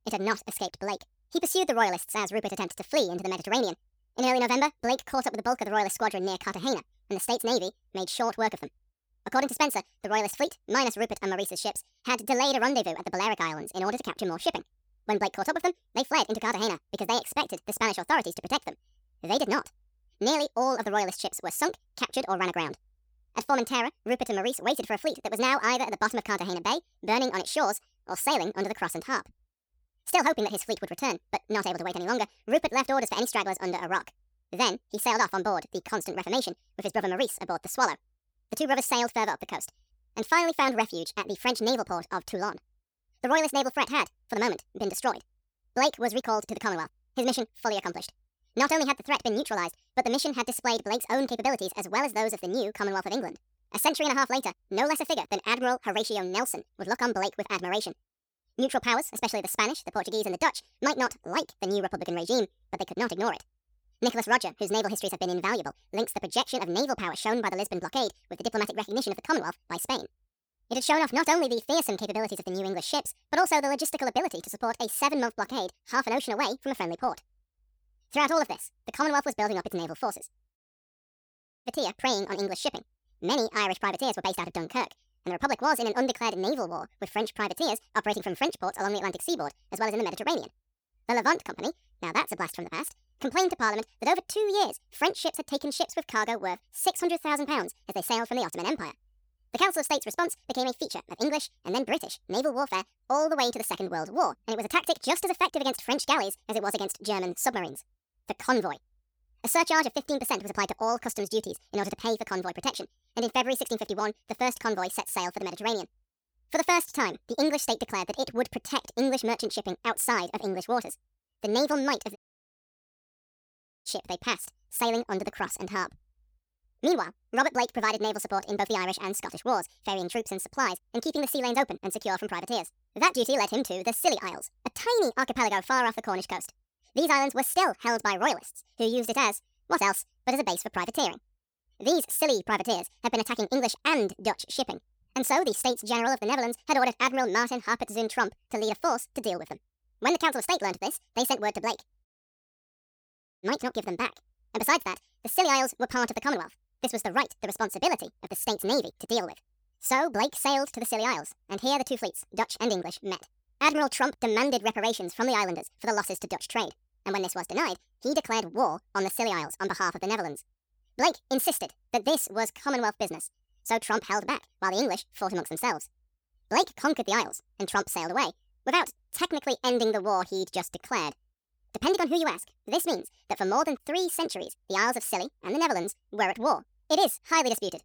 it had not escaped Blake. He pursued the royalists as Rupert attempted to flee into the Mediterranean. In early November, Blake caught up with the bulk of the royalist squadron near Cartagena, and the state's navy made short work of them. According to Spencer, the royalist fleet. Minus Rupert and Maurice's ships, had delayed a rendezvous at the Balearic Islands in order to capture more shipping. When Blake caught up with them, they fled into Cartagena because they expected the Spanish authorities to protect them. They did not. Nearly all of the Royalist ships were sunk, captured, or ran aground. At Formentera, Rupert and Maurice waited for a fleet that was now either at the bottom of Cartagena Bay, burning on its shores. Or sailing under the cross and harp. Still hoping that his fleet would return, but not able to wait any longer, Rupert left orders for any stragglers under a rock. Then he sailed off on board the Constant Reformation, with his brother Maurice aboard the Swallow. The two brothers sailed further up the coast, and finally found refuge at the French naval port of Toulon. The Royalist naval threat had, for the moment, been destroyed. Blake was recalled to the Commonwealth, his mission fully accomplished. Not only had the threat been neutralised, but the mission had displayed Blake's own capabilities as well as those of the new Commonwealth of England. A century and a half later, no less a figure than Admiral Horatio Nelson would look on Blake with admiration. Neutral powers, especially the Spanish, the Portuguese, and the Dutch, might not like the new Republican regime, but they could not ignore it. Nicholas Roger, whose naval histories have been invaluable, links the projection of naval power shown by the Lisbon blockade with the diplomatic recognition of the Commonwealth by Spain. It had shown off not only the fearsome capabilities of the new English ships, but also the logistical ability to support a seven month blockade half an ocean away from a friendly port. Throughout all of this, the Commonwealth was building up its naval forces. privateer preying on English shipping. Many Irish privateers were based out of Dunkirk, and the Republic was in an undeclared naval war with French privateers operating from French ports along the Atlantic seaboard, as well as in the Mediterranean. The Levant Company, now that's a blast from the past, complained to Parliament that over two years French ships had taken ships with cargo worth £600,000. As they sailed from the Ottoman Empire. The Council of State's response became a feature of English and then British naval warfare all the way to the Second World War, and it was a tactic just as effective against French galleys as it was against German submarines. The Convoy. A surcharge of 15% was applied to all customs duties in order to pay for convoy protection. And in February 1651, the first convoy set sail for the Mediterranean. For the first time, the English state declared that it would protect English merchant shipping outside of English waters. The naval might of the ship they passed, sailing under the cross and harp. Meanwhile, Robert Blake provided naval support in both the Irish and Scottish wars, ferrying troops and supplies and keeping the sea lanes open and secure from privateers. That duty led him to the Scilly Isles, a tiny archipelago far off the Cornish coast. These islands were still held by Royalists, who used it as what else, but as a base for privateering. These silly privateers have been attacking English and Dutch shipping, and so the States General of the Netherlands had ordered Admiral Martin Tromp. To lead a force to deal with them. When the Council of State learned of this, they sent word to Blake. might not give them back. And besides that, the Scilly Isles were part of the Commonwealth. This was the right, the responsibility of the state's navy to deal with. So Blake sailed to the Scilly Isles, and here the two fleets, Dutch and English, met. Admiral Trump demanded reparations from the islanders for the losses to Dutch trade, and when this was denied, he declared war on the Scilly Isles on behalf of the Netherlands. Blake insisted that this was Commonwealth business, so Trump held back while the English fought amongst themselves. Blake conquered the Isles, and Trump sailed away, without technically ending the war he'd just declared. Depending on who you ask, this means that for more than three centuries, the Isles of Scilly and the Netherlands were at war. It is highly disputed.